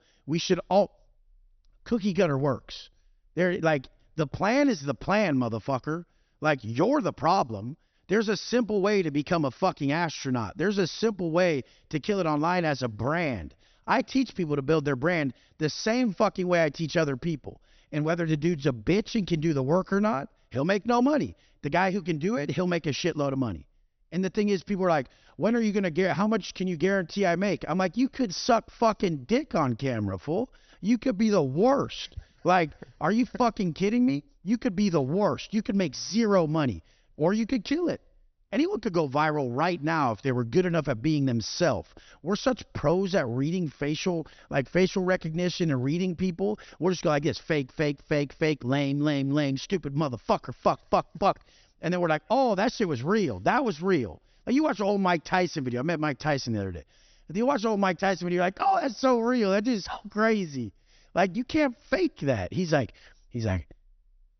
we should all, cookie cutter works. They're like, the plan is the plan, motherfucker. Like, you're the problem. There's a simple way to become a fucking astronaut. There's a simple way to kill it online as a brand. I teach people to build their brand the same fucking way I teach other people. And whether the dude's a bitch and can do the work or not, he'll make no money. The guy who can do it, he'll make a shitload of money. And the thing is, people are like, when are you gonna get, gu- how much can you guarantee I make? I'm like, you could suck fucking dick on camera, fool. You could be the worst like are you fucking kidding me you could be the worst you could make zero money or you could kill it anyone could go viral right now if they were good enough at being themselves we're such pros at reading facial like facial recognition and reading people we're just like this fake fake fake fake lame lame lame stupid motherfucker fuck fuck fuck and then we're like oh that shit was real that was real like you watch old mike tyson video i met mike tyson the other day if you watch old mike tyson video, you're like oh that's so real that dude is so crazy like you can't fake that he's like he's like